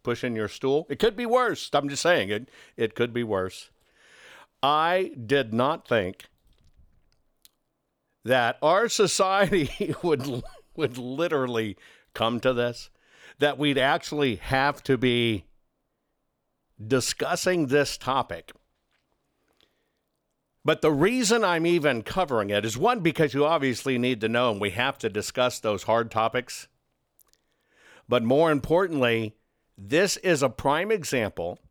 push in your stool? It could be worse. I'm just saying it, it could be worse. I did not think that our society would would literally come to this, that we'd actually have to be discussing this topic but the reason I'm even covering it is one because you obviously need to know and we have to discuss those hard topics but more importantly this is a prime example